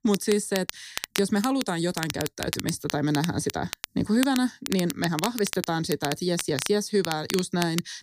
mut siis että et jos me halutaan jotain käyttäytymistä tai me nähdään sitä niin kuin hyvänä, niin mehän vahvistetaan sitä, että jes, jes, jes, hyvä, just näin,